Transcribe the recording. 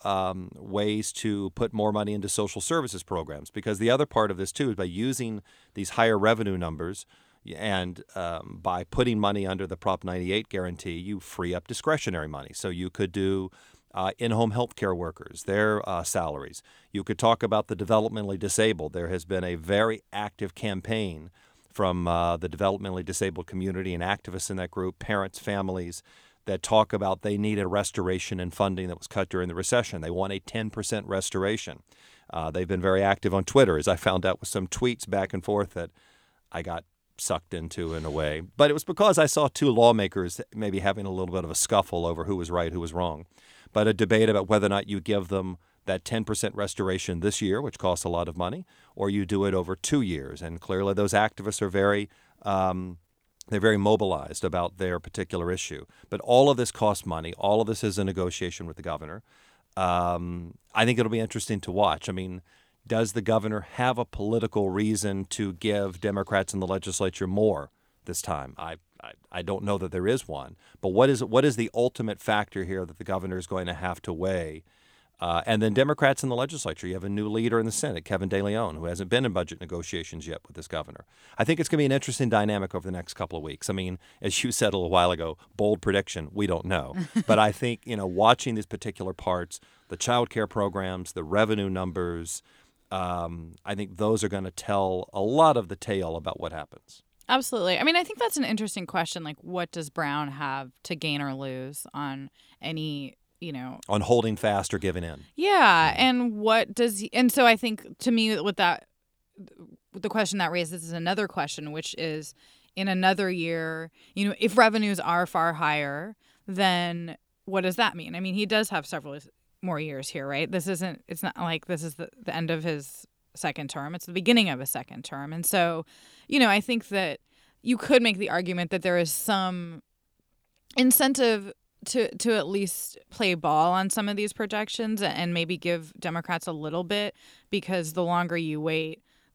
um, ways to put more money into social services programs because the other part of this, too, is by using these higher revenue numbers and um, by putting money under the Prop 98 guarantee, you free up discretionary money. So you could do uh, in home health care workers, their uh, salaries. You could talk about the developmentally disabled. There has been a very active campaign from uh, the developmentally disabled community and activists in that group, parents, families. That talk about they need a restoration and funding that was cut during the recession. They want a 10% restoration. Uh, they've been very active on Twitter, as I found out with some tweets back and forth that I got sucked into in a way. But it was because I saw two lawmakers maybe having a little bit of a scuffle over who was right, who was wrong. But a debate about whether or not you give them that 10% restoration this year, which costs a lot of money, or you do it over two years. And clearly, those activists are very. Um, they're very mobilized about their particular issue, but all of this costs money. All of this is a negotiation with the governor. Um, I think it'll be interesting to watch. I mean, does the governor have a political reason to give Democrats in the legislature more this time? I, I, I don't know that there is one. But what is what is the ultimate factor here that the governor is going to have to weigh? Uh, and then Democrats in the legislature, you have a new leader in the Senate, Kevin DeLeon, who hasn't been in budget negotiations yet with this governor. I think it's going to be an interesting dynamic over the next couple of weeks. I mean, as you said a little while ago, bold prediction, we don't know. But I think, you know, watching these particular parts, the child care programs, the revenue numbers, um, I think those are going to tell a lot of the tale about what happens. Absolutely. I mean, I think that's an interesting question. Like, what does Brown have to gain or lose on any? You know On holding fast or giving in? Yeah, yeah. and what does? He, and so I think to me, with that, the question that raises is another question, which is, in another year, you know, if revenues are far higher, then what does that mean? I mean, he does have several more years here, right? This isn't. It's not like this is the, the end of his second term. It's the beginning of a second term, and so, you know, I think that you could make the argument that there is some incentive. To, to at least play ball on some of these projections and maybe give democrats a little bit because the longer you wait